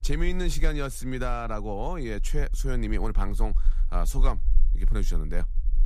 재미있는 시간이었습니다. 라고, 예, 최소연님이 오늘 방송 소감 이렇게 보내주셨는데요.